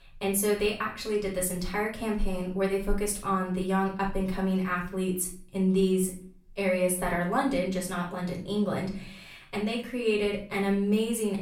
and so they actually did this entire campaign where they focused on the young up and coming athletes in these areas that are london just not london england and they created an amazing